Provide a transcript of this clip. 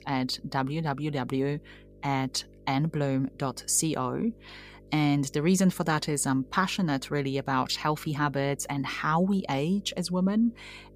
at www. co. And the reason for that is I'm passionate really about healthy habits and how we age as women.